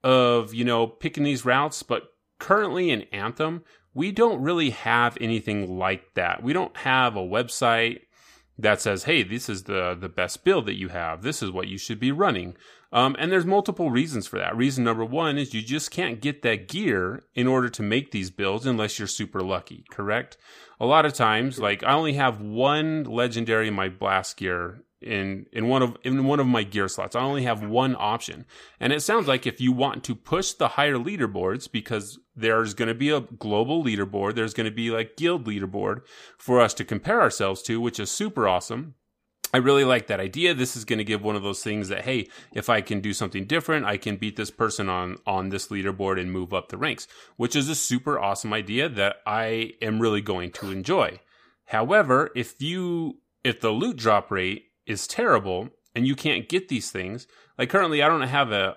of you know picking these routes but currently in anthem we don't really have anything like that we don't have a website that says hey this is the the best build that you have this is what you should be running um, and there's multiple reasons for that. Reason number one is you just can't get that gear in order to make these builds unless you're super lucky, correct? A lot of times, like, I only have one legendary in my blast gear in, in one of, in one of my gear slots. I only have one option. And it sounds like if you want to push the higher leaderboards, because there's going to be a global leaderboard, there's going to be like guild leaderboard for us to compare ourselves to, which is super awesome i really like that idea this is going to give one of those things that hey if i can do something different i can beat this person on, on this leaderboard and move up the ranks which is a super awesome idea that i am really going to enjoy however if you if the loot drop rate is terrible and you can't get these things like currently i don't have a